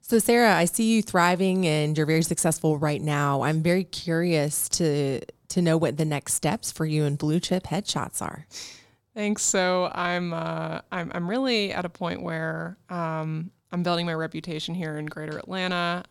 So Sarah, I see you thriving and you're very successful right now. I'm very curious to to know what the next steps for you in blue chip headshots are. Thanks. So I'm uh, I'm, I'm really at a point where um, I'm building my reputation here in Greater Atlanta.